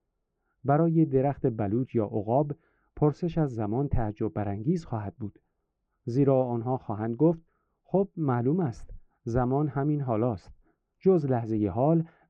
برای درخت بلوط یا عقاب پرسش از زمان تعجب برانگیز خواهد بود. زیرا آنها خواهند گفت خب معلوم است زمان همین حالاست. جز لحظه ی حال